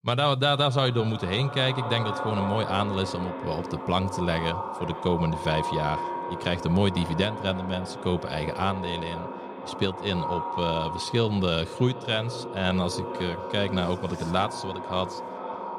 Maar daar, daar, daar zou je door moeten heen kijken. Ik denk dat het gewoon een mooi aandeel is om op, op de plank te leggen voor de komende vijf jaar. Je krijgt een mooi dividendrendement. Ze kopen eigen aandelen in. Je speelt in op uh, verschillende groeitrends. En als ik uh, kijk naar ook wat ik het laatste wat ik had.